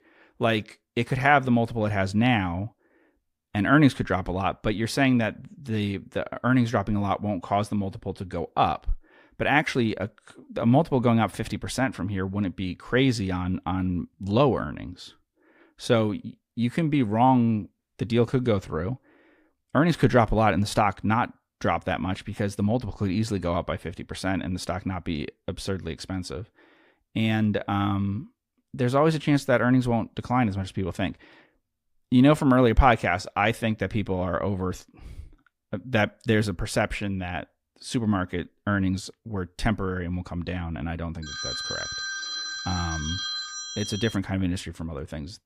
Like it could have the multiple it has now and earnings could drop a lot, but you're saying that the, the earnings dropping a lot won't cause the multiple to go up. But actually, a, a multiple going up 50% from here wouldn't be crazy on, on low earnings. So you can be wrong, the deal could go through. Earnings could drop a lot and the stock not drop that much because the multiple could easily go up by 50% and the stock not be absurdly expensive. And um, there's always a chance that earnings won't decline as much as people think. You know, from earlier podcasts, I think that people are over, that there's a perception that supermarket earnings were temporary and will come down. And I don't think that that's correct. Um, it's a different kind of industry from other things.